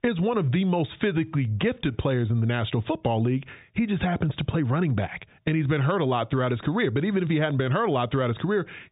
is one of the most physically gifted players in the National Football League. He just happens to play running back. And he's been hurt a lot throughout his career. But even if he hadn't been hurt a lot throughout his career,